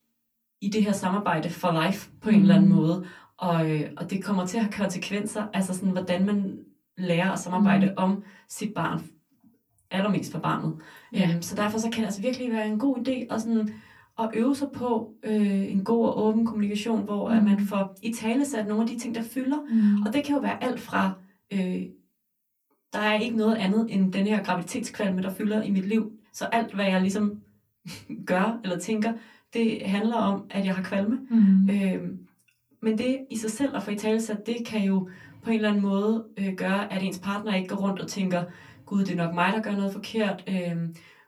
i det her samarbejde for life på en mm. eller anden måde og øh, og det kommer til at have konsekvenser altså sådan hvordan man lære at samarbejde mm. om sit barn, allermest for barnet. Mm. Ja, så derfor så kan det altså virkelig være en god idé at, sådan, at øve sig på øh, en god og åben kommunikation, hvor mm. at man får i talesat nogle af de ting, der fylder. Mm. Og det kan jo være alt fra. Øh, der er ikke noget andet end den her gravitationskvalme, der fylder i mit liv. Så alt, hvad jeg ligesom gør, gør eller tænker, det handler om, at jeg har kvalme. Mm. Øh, men det i sig selv at få i talesat, det kan jo på en eller anden måde øh, gør, at ens partner ikke går rundt og tænker, Gud, det er nok mig, der gør noget forkert.